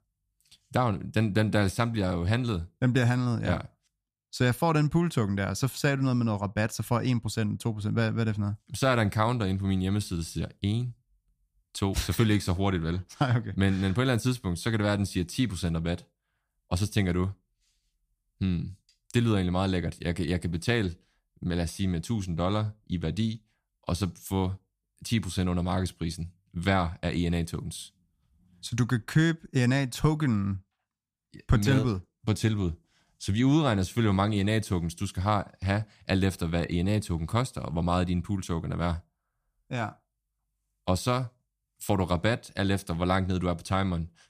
der, den, den, der samt bliver jo handlet. Den bliver handlet, ja. ja. Så jeg får den pool token der, og så sagde du noget med noget rabat, så får jeg 1%, 2%, hvad, hvad er det for noget? Så er der en counter inde på min hjemmeside, der siger 1, 2, selvfølgelig ikke så hurtigt, vel? Nej, okay. Men, men, på et eller andet tidspunkt, så kan det være, at den siger 10% rabat, og så tænker du, hmm, det lyder egentlig meget lækkert, jeg kan, jeg kan, betale, med, lad os sige, med 1000 dollars i værdi, og så få 10% under markedsprisen hver af ENA-tokens. Så du kan købe ENA-token på med, tilbud? På tilbud. Så vi udregner selvfølgelig, hvor mange ENA-tokens du skal have, alt efter hvad ENA-token koster, og hvor meget din pool token er værd. Ja. Og så får du rabat alt efter, hvor langt ned du er på timeren.